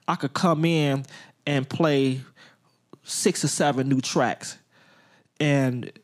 I could come in and play six or seven new tracks. And